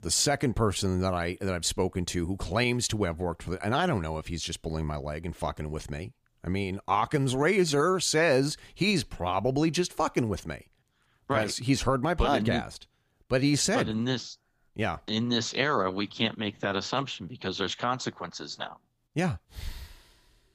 The second person that I that I've spoken to who claims to have worked for, the, and I don't know if he's just pulling my leg and fucking with me. I mean, Occam's Razor says he's probably just fucking with me, right? He's heard my podcast but he said but in this yeah in this era we can't make that assumption because there's consequences now yeah